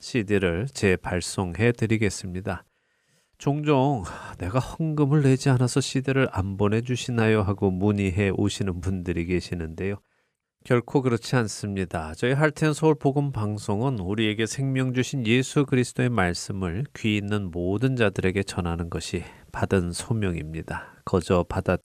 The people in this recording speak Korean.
CD를 재발송해 드리겠습니다. 종종 내가 헌금을 내지 않아서 CD를 안 보내 주시나요 하고 문의해 오시는 분들이 계시는데요. 결코 그렇지 않습니다. 저희 할텐 서울 복음 방송은 우리에게 생명 주신 예수 그리스도의 말씀을 귀 있는 모든 자들에게 전하는 것이 받은 소명입니다. 거저